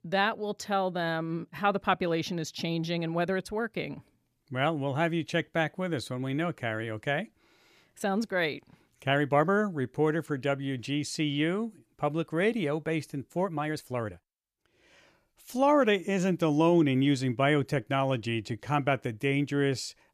that will tell them how the population is changing and whether it's working well we'll have you check back with us when we know carrie okay sounds great carrie barber reporter for wgcu public radio based in fort myers florida Florida isn't alone in using biotechnology to combat the dangerous